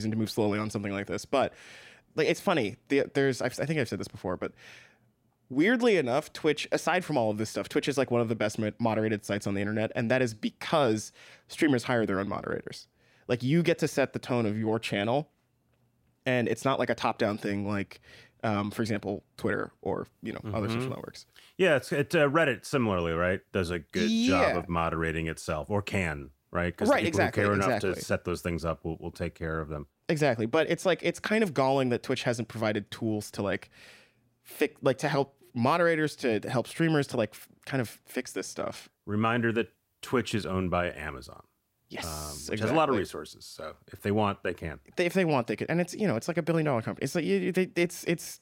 to move slowly on something like this, but... Like, it's funny. There's, I think I've said this before, but weirdly enough, Twitch, aside from all of this stuff, Twitch is like one of the best moderated sites on the internet, and that is because streamers hire their own moderators. Like you get to set the tone of your channel, and it's not like a top-down thing. Like, um, for example, Twitter or you know mm-hmm. other social networks. Yeah, it's it, uh, Reddit similarly, right? Does a good yeah. job of moderating itself, or can right? Because right, people exactly, who care exactly. enough to set those things up, we'll take care of them exactly but it's like it's kind of galling that twitch hasn't provided tools to like fix like to help moderators to, to help streamers to like f- kind of fix this stuff reminder that twitch is owned by amazon yes um, Which exactly. has a lot of resources so if they want they can if they, if they want they can and it's you know it's like a billion dollar company it's like it's it's